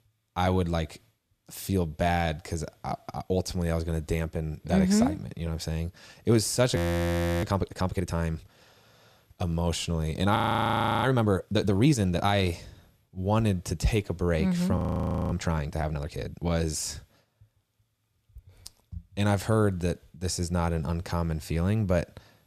I would like feel bad because ultimately I was going to dampen that mm-hmm. excitement. You know what I'm saying? It was such a, compl- a complicated time emotionally. And I remember the the reason that I wanted to take a break mm-hmm. from trying to have another kid was. And I've heard that this is not an uncommon feeling, but